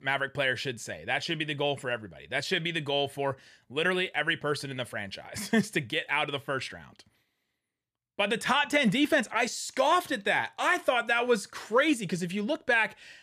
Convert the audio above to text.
Maverick player should say. That should be the goal for everybody. That should be the goal for literally every person in the franchise is to get out of the first round. But the top ten defense, I scoffed at that. I thought that was crazy because if you look back